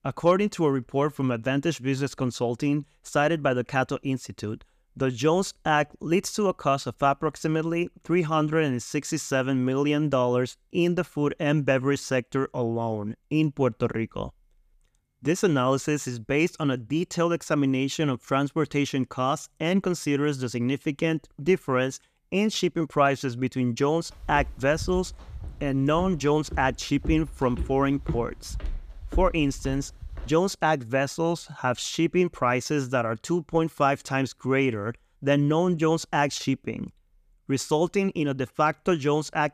according to a report from Advantage Business Consulting, cited by the Cato Institute. The Jones Act leads to a cost of approximately $367 million in the food and beverage sector alone in Puerto Rico. This analysis is based on a detailed examination of transportation costs and considers the significant difference in shipping prices between Jones Act vessels and non Jones Act shipping from foreign ports. For instance, Jones Act vessels have shipping prices that are 2.5 times greater than non-Jones Act shipping, resulting in a de facto Jones